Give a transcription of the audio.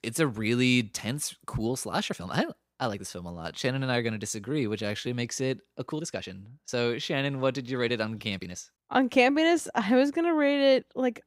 it's a really tense, cool slasher film. I don't, I like this film a lot. Shannon and I are going to disagree, which actually makes it a cool discussion. So, Shannon, what did you rate it on campiness? On campiness, I was going to rate it like